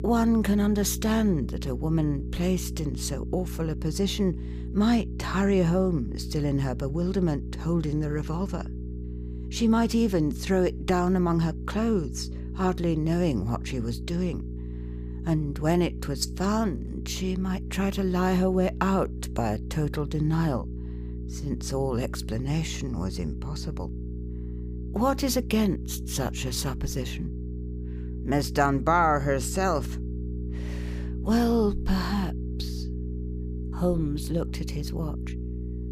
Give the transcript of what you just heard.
One can understand that a woman placed in so awful a position might hurry home still in her bewilderment, holding the revolver. She might even throw it down among her clothes. Hardly knowing what she was doing, and when it was found, she might try to lie her way out by a total denial, since all explanation was impossible. What is against such a supposition? Miss Dunbar herself. Well, perhaps. Holmes looked at his watch.